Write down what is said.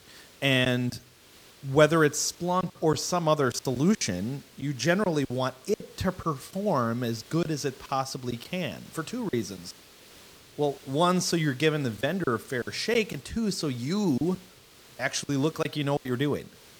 and whether it's splunk or some other solution you generally want it to perform as good as it possibly can for two reasons well one so you're giving the vendor a fair shake and two so you Actually, look like you know what you're doing.